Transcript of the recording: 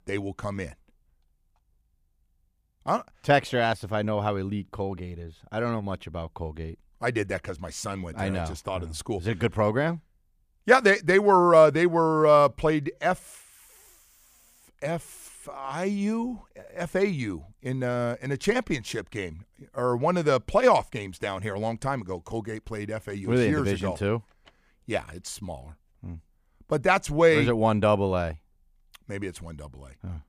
They will come in. Texter asked if I know how elite Colgate is. I don't know much about Colgate. I did that because my son went there. I, and I Just thought yeah. of the school. Is it a good program? Yeah they they were uh, they were uh, played F F I U F A U. In, uh, in a championship game or one of the playoff games down here a long time ago, Colgate played FAU was they years Division ago. too? Yeah, it's smaller. Hmm. but that's way or is it one AA? Maybe it's one AA. Huh.